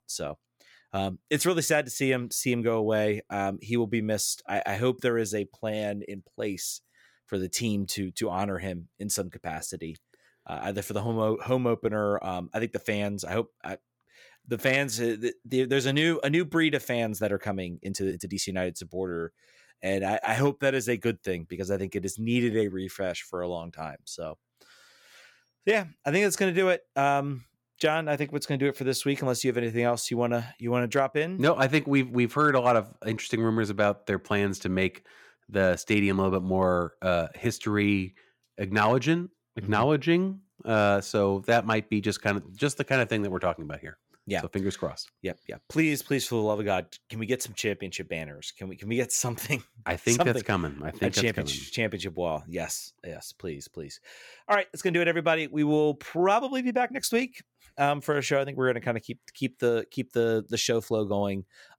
So. Um, it's really sad to see him, see him go away. Um, he will be missed. I, I hope there is a plan in place for the team to, to honor him in some capacity, uh, either for the home, o- home opener. Um, I think the fans, I hope I, the fans, the, the, there's a new, a new breed of fans that are coming into, into DC United supporter. And I, I hope that is a good thing because I think it has needed a refresh for a long time. So yeah, I think that's going to do it. Um, John, I think what's going to do it for this week, unless you have anything else you want to you want to drop in. No, I think we've we've heard a lot of interesting rumors about their plans to make the stadium a little bit more uh, history acknowledging mm-hmm. acknowledging. Uh, so that might be just kind of just the kind of thing that we're talking about here. Yeah, so fingers crossed. Yep, yeah, yeah. Please, please, for the love of God, can we get some championship banners? Can we, can we get something? I think something, that's coming. I think a that's championship coming. championship wall. Yes, yes. Please, please. All right, it's gonna do it, everybody. We will probably be back next week um, for a show. I think we're gonna kind of keep keep the keep the the show flow going.